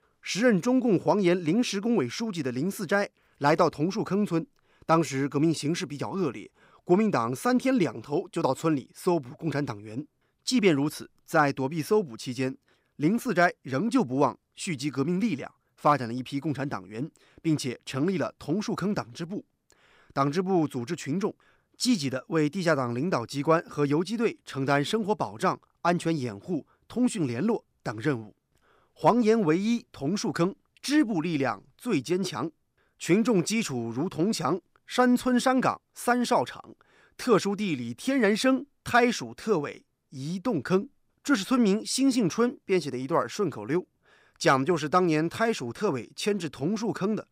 ，时任中共黄岩临时工委书记的林四斋来到桐树坑村，当时革命形势比较恶劣。国民党三天两头就到村里搜捕共产党员，即便如此，在躲避搜捕期间，林四斋仍旧不忘蓄积革命力量，发展了一批共产党员，并且成立了桐树坑党支部。党支部组织群众，积极地为地下党领导机关和游击队承担生活保障、安全掩护、通讯联络等任务。黄岩唯一桐树坑支部力量最坚强，群众基础如铜墙。山村山岗三哨场，特殊地理天然生，台属特委移洞坑。这是村民新杏春编写的一段顺口溜，讲的就是当年台属特委迁至桐树坑的